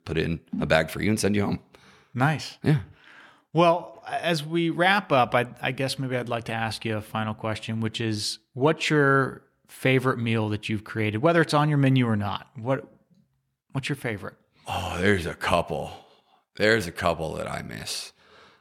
put it in a bag for you and send you home nice yeah well as we wrap up, I, I guess maybe I'd like to ask you a final question, which is what's your favorite meal that you've created, whether it's on your menu or not? What what's your favorite? Oh, there's a couple. There's a couple that I miss.